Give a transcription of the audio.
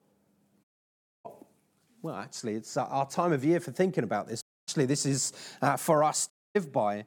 what? Well, actually, it's our time of year for thinking about this, actually, this is uh, for us live by.